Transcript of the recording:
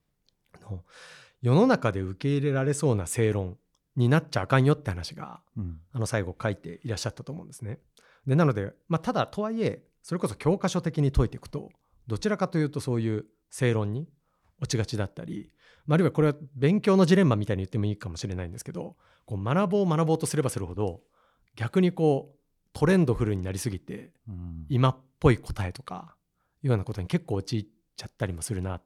、あの世の中で受け入れられそうな正論になっちゃあかんよって話が、うん、あの最後書いていらっしゃったと思うんですね。でなので、まあただとはいえそれこそ教科書的に解いていくとどちらかというとそういう正論に落ちがちだったり、まあ、あるいはこれは勉強のジレンマみたいに言ってもいいかもしれないんですけど、こう学ぼう学ぼうとすればするほど逆にこうトレンドフルになりすぎて今。うんっかいうようなことに結構陥っちゃったりもするな